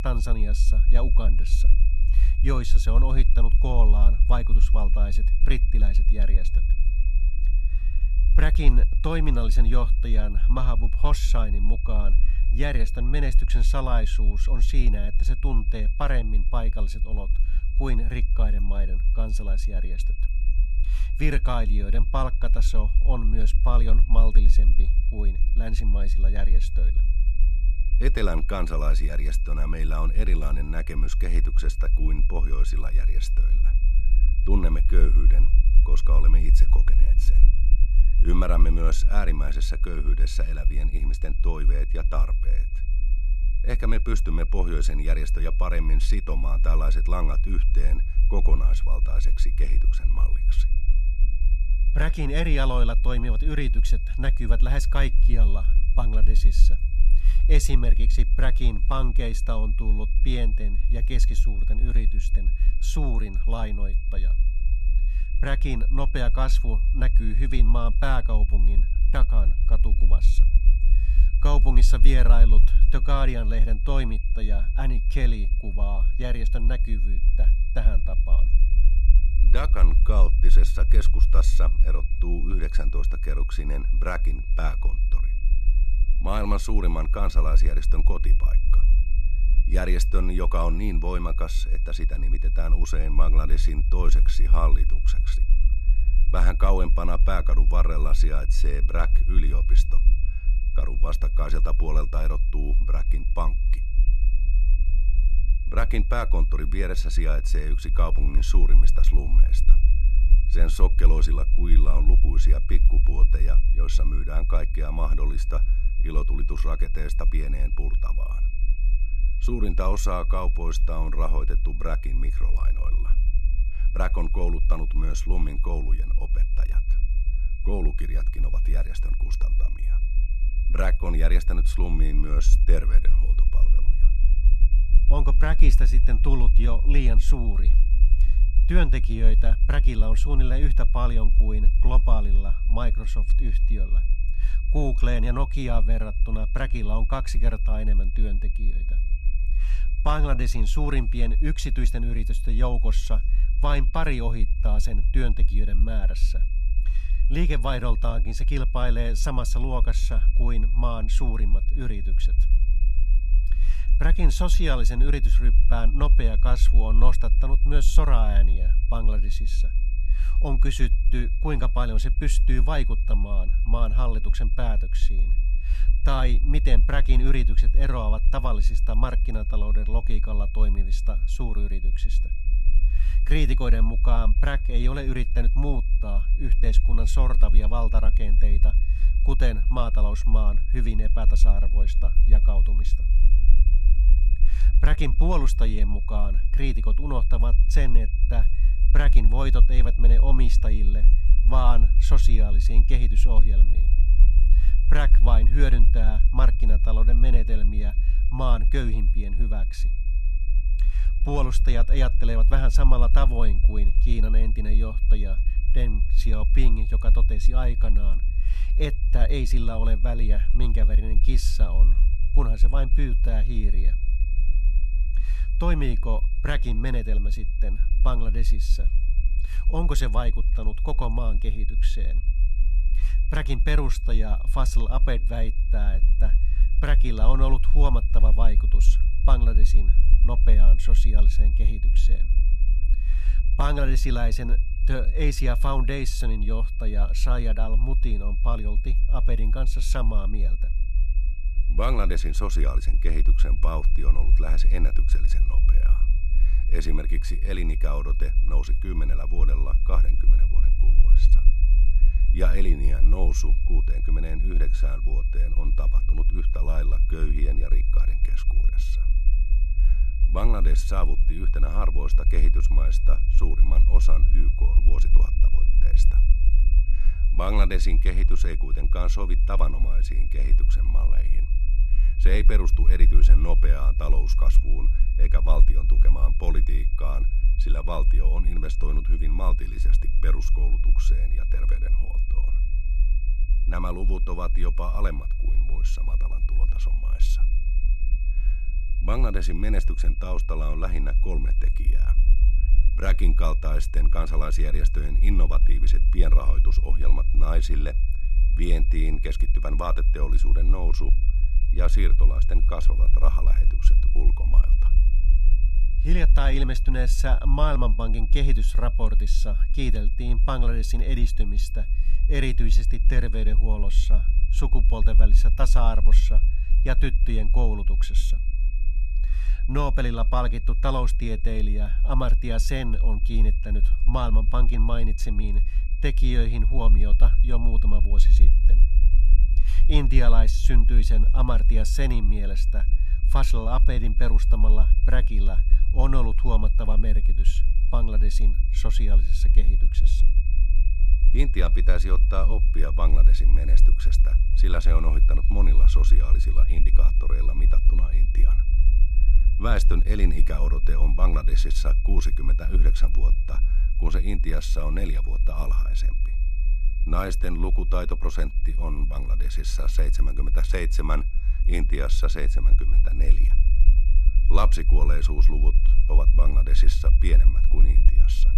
Tansaniassa ja Ugandassa, joissa se on ohittanut koollaan vaikutusvaltaiset brittiläiset järjestöt. Präkin toiminnallisen johtajan Mahabub Hossainin mukaan järjestön menestyksen salaisuus on siinä, että se tuntee paremmin paikalliset olot kuin rikkaiden maiden kansalaisjärjestöt. Virkailijoiden palkkataso on myös paljon maltillisempi kuin länsimaisilla järjestöillä. Etelän kansalaisjärjestönä meillä on erilainen näkemys kehityksestä kuin pohjoisilla järjestöillä. Tunnemme köyhyyden, koska olemme itse kokeneet sen. Ymmärrämme myös äärimmäisessä köyhyydessä elävien ihmisten toiveet ja tarpeet. Ehkä me pystymme pohjoisen järjestöjä paremmin sitomaan tällaiset langat yhteen kokonaisvaltaiseksi kehityksen malliksi. Präkin eri aloilla toimivat yritykset näkyvät lähes kaikkialla Bangladesissa. Esimerkiksi Präkin pankeista on tullut pienten ja keskisuurten yritysten suurin lainoittaja. Präkin nopea kasvu näkyy hyvin maan pääkaupungin Dakan katukuvassa. Kaupungissa vierailut The lehden toimittaja Annie Kelly kuvaa järjestön näkyvyyttä tähän tapaan. Dakan kauttisessa keskustassa erottuu 19-kerroksinen Bräkin pääkonttori. Maailman suurimman kansalaisjärjestön kotipaikka. Järjestön, joka on niin voimakas, että sitä nimitetään usein Mangladesin toiseksi hallitukseksi. Vähän kauempana pääkadun varrella sijaitsee Brack-yliopisto. Kadun vastakkaiselta puolelta erottuu Brackin pankki. Brackin pääkonttori vieressä sijaitsee yksi kaupungin suurimmista slummeista. Sen sokkeloisilla kuilla on lukuisia pikkupuoteja, joissa myydään kaikkea mahdollista ilotulitusraketeesta pieneen purtavaan. Suurinta osaa kaupoista on rahoitettu Bräkin mikrolainoilla. Bräk on kouluttanut myös Lummin koulujen opettajat. Koulukirjatkin ovat järjestön kustantamia. Bräk on järjestänyt Slumiin myös terveydenhuoltopalveluja. Onko Bräkistä sitten tullut jo liian suuri? Työntekijöitä Bräkillä on suunnilleen yhtä paljon kuin globaalilla Microsoft-yhtiöllä Googleen ja Nokiaan verrattuna Prakilla on kaksi kertaa enemmän työntekijöitä. Bangladesin suurimpien yksityisten yritysten joukossa vain pari ohittaa sen työntekijöiden määrässä. Liikevaihdoltaankin se kilpailee samassa luokassa kuin maan suurimmat yritykset. Prakin sosiaalisen yritysryppään nopea kasvu on nostattanut myös soraääniä Bangladesissa. On kysytty, kuinka paljon se pystyy vaikuttamaan maan hallituksen päätöksiin, tai miten Prakin yritykset eroavat tavallisista markkinatalouden logiikalla toimivista suuryrityksistä. Kriitikoiden mukaan Prak ei ole yrittänyt muuttaa yhteiskunnan sortavia valtarakenteita, kuten maatalousmaan hyvin epätasa-arvoista jakautumista. Prakin puolustajien mukaan kriitikot unohtavat sen, että Prakin voitot eivät mene omistajille, vaan sosiaalisiin kehitysohjelmiin. Prak vain hyödyntää markkinatalouden menetelmiä maan köyhimpien hyväksi. Puolustajat ajattelevat vähän samalla tavoin kuin Kiinan entinen johtaja Deng Xiaoping, joka totesi aikanaan, että ei sillä ole väliä, minkä värinen kissa on, kunhan se vain pyytää hiiriä. Toimiiko Prakin menetelmä sitten Bangladesissa? Onko se vaikuttanut koko maan kehitykseen? Prakin perustaja Fasl Aped väittää, että Prakilla on ollut huomattava vaikutus Bangladesin nopeaan sosiaaliseen kehitykseen. Bangladesilaisen Asia Foundationin johtaja Sayad al-Mutin on paljolti Apedin kanssa samaa mieltä. Bangladesin sosiaalisen kehityksen vauhti on ollut lähes ennätyksellisen nopeaa. Esimerkiksi elinikäodote nousi kymmenellä vuodella 20 vuoden kuluessa. Ja eliniän nousu 69 vuoteen on tapahtunut yhtä lailla köyhien ja rikkaiden keskuudessa. Bangladesh saavutti yhtenä harvoista kehitysmaista suurimman osan YK on vuosituhattavoitteista. Bangladesin kehitys ei kuitenkaan sovi tavanomaisiin kehityksen malleihin. Se ei perustu erityisen nopeaan talouskasvuun eikä valtion tukemaan politiikkaan, sillä valtio on investoinut hyvin maltillisesti peruskoulutukseen ja terveydenhuoltoon. Nämä luvut ovat jopa alemmat kuin muissa matalan tulotason maissa. Bangladesin menestyksen taustalla on lähinnä kolme tekijää. Bräkin kaltaisten kansalaisjärjestöjen innovatiiviset pienrahoitusohjelmat naisille, vientiin keskittyvän vaateteollisuuden nousu ja siirtolaisten kasvavat rahalähetykset ulkomailta. Hiljattain ilmestyneessä Maailmanpankin kehitysraportissa kiiteltiin Bangladesin edistymistä erityisesti terveydenhuollossa, sukupuolten välisessä tasa-arvossa ja tyttöjen koulutuksessa. Nobelilla palkittu taloustieteilijä Amartya Sen on kiinnittänyt Maailmanpankin mainitsemiin tekijöihin huomiota jo muutama vuosi sitten. Intialaissyntyisen syntyisen Amartya Senin mielestä Fasl Apeidin perustamalla Präkillä on ollut huomattava merkitys Bangladesin sosiaalisessa kehityksessä. Intia pitäisi ottaa oppia Bangladesin menestyksestä, sillä se on ohittanut monilla sosiaalisilla indikaattoreilla mitattuna Intian. Väestön elinikäodote on Bangladesissa 69 vuotta, kun se Intiassa on neljä vuotta alhaisempi. Naisten lukutaitoprosentti on Bangladesissa 77, Intiassa 74. Lapsikuolleisuusluvut ovat Bangladesissa pienemmät kuin Intiassa.